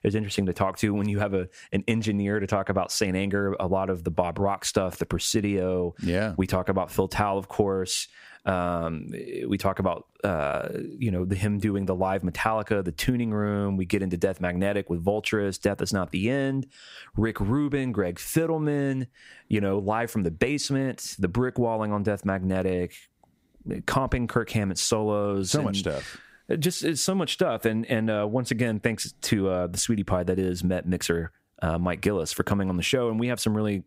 It's interesting to talk to when you have a, an engineer to talk about Saint Anger, a lot of the Bob Rock stuff, the Presidio. Yeah, we talk about Phil Tal. Of course, um, we talk about uh, you know the, him doing the live Metallica, the Tuning Room. We get into Death Magnetic with Vultures. Death is not the end. Rick Rubin, Greg Fiddleman. You know, live from the basement, the brick walling on Death Magnetic, comping Kirk Hammett's solos. So and much stuff. Just it's so much stuff. And, and uh, once again, thanks to uh, the sweetie pie that is Met Mixer, uh, Mike Gillis, for coming on the show. And we have some really